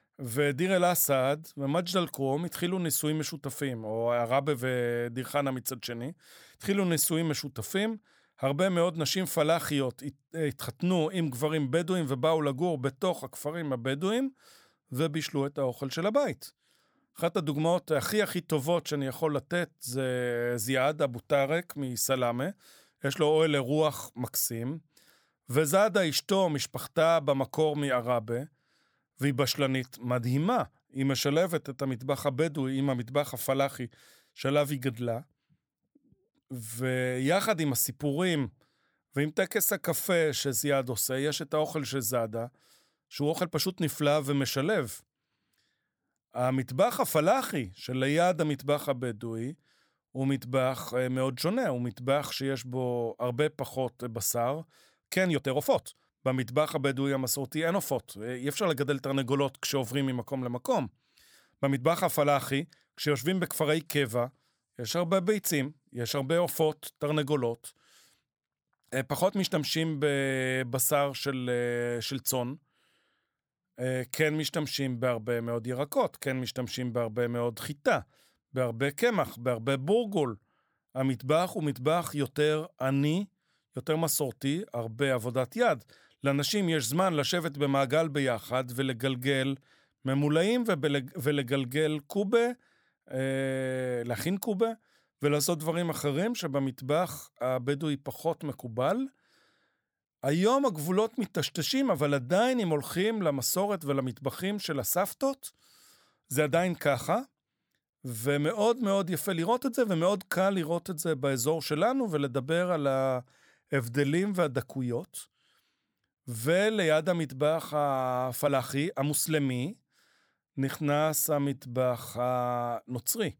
ודיר אל אסד ומג'ד אל קרום התחילו נישואים משותפים, או הרבה ודיר חנה מצד שני, התחילו נישואים משותפים. הרבה מאוד נשים פלאחיות התחתנו עם גברים בדואים ובאו לגור בתוך הכפרים הבדואים ובישלו את האוכל של הבית. אחת הדוגמאות הכי הכי טובות שאני יכול לתת זה זיעד אבו טארק מסלאמה, יש לו אוהל לרוח מקסים, וזעדה אשתו, משפחתה במקור מערבה והיא בשלנית מדהימה, היא משלבת את המטבח הבדואי עם המטבח הפלאחי שעליו היא גדלה. ויחד עם הסיפורים ועם טקס הקפה שזיאד עושה, יש את האוכל של זאדה, שהוא אוכל פשוט נפלא ומשלב. המטבח הפלאחי שליד של המטבח הבדואי הוא מטבח מאוד שונה, הוא מטבח שיש בו הרבה פחות בשר, כן יותר עופות. במטבח הבדואי המסורתי אין עופות, אי אפשר לגדל תרנגולות כשעוברים ממקום למקום. במטבח הפלאחי, כשיושבים בכפרי קבע, יש הרבה ביצים, יש הרבה עופות, תרנגולות, פחות משתמשים בבשר של, של צאן, כן משתמשים בהרבה מאוד ירקות, כן משתמשים בהרבה מאוד חיטה, בהרבה קמח, בהרבה בורגול. המטבח הוא מטבח יותר עני, יותר מסורתי, הרבה עבודת יד. לאנשים יש זמן לשבת במעגל ביחד ולגלגל ממולאים ולגלגל קובה. להכין קובה ולעשות דברים אחרים שבמטבח הבדואי פחות מקובל. היום הגבולות מטשטשים, אבל עדיין אם הולכים למסורת ולמטבחים של הסבתות, זה עדיין ככה, ומאוד מאוד יפה לראות את זה, ומאוד קל לראות את זה באזור שלנו ולדבר על ההבדלים והדקויות. וליד המטבח הפלאחי, המוסלמי, נכנס המטבח הנוצרי.